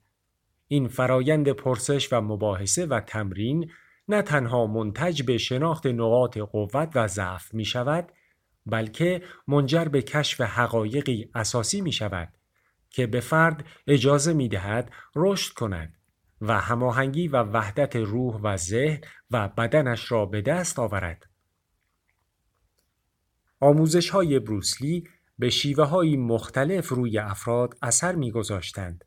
این فرایند پرسش و مباحثه و تمرین نه تنها منتج به شناخت نقاط قوت و ضعف می شود بلکه منجر به کشف حقایقی اساسی می شود که به فرد اجازه می دهد رشد کند و هماهنگی و وحدت روح و ذهن و بدنش را به دست آورد. آموزش های بروسلی به شیوه های مختلف روی افراد اثر می گذاشتند.